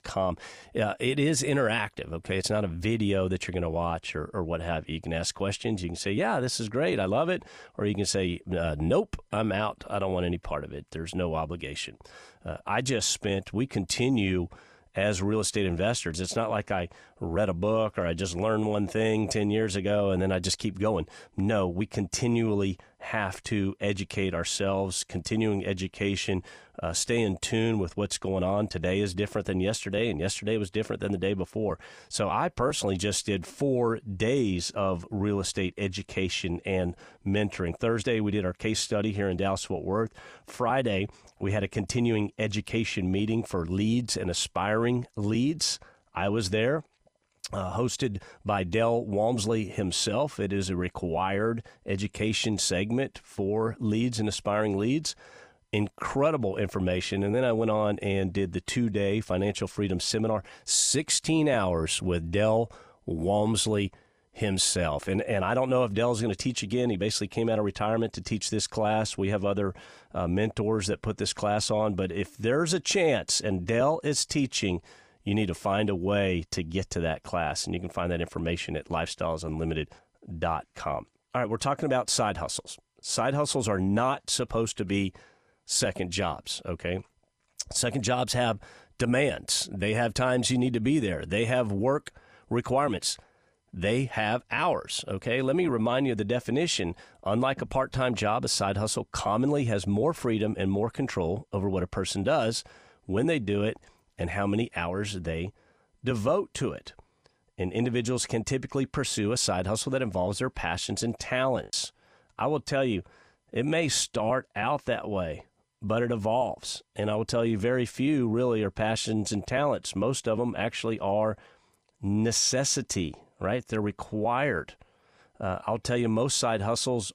is interactive okay it's not a video that you're going to watch or, or what have you you can ask questions you can say yeah this is great i love it or you can say uh, nope i'm out i don't want any part of it there's no obligation uh, i just spent we continue as real estate investors, it's not like I read a book or I just learned one thing 10 years ago and then I just keep going. No, we continually. Have to educate ourselves, continuing education, uh, stay in tune with what's going on. Today is different than yesterday, and yesterday was different than the day before. So, I personally just did four days of real estate education and mentoring. Thursday, we did our case study here in Dallas, Fort Worth. Friday, we had a continuing education meeting for leads and aspiring leads. I was there uh hosted by dell walmsley himself it is a required education segment for leads and aspiring leads incredible information and then i went on and did the two-day financial freedom seminar 16 hours with dell walmsley himself and and i don't know if dell's going to teach again he basically came out of retirement to teach this class we have other uh, mentors that put this class on but if there's a chance and dell is teaching you need to find a way to get to that class. And you can find that information at lifestylesunlimited.com. All right, we're talking about side hustles. Side hustles are not supposed to be second jobs, okay? Second jobs have demands, they have times you need to be there, they have work requirements, they have hours, okay? Let me remind you of the definition. Unlike a part time job, a side hustle commonly has more freedom and more control over what a person does when they do it. And how many hours they devote to it. And individuals can typically pursue a side hustle that involves their passions and talents. I will tell you, it may start out that way, but it evolves. And I will tell you, very few really are passions and talents. Most of them actually are necessity, right? They're required. Uh, I'll tell you, most side hustles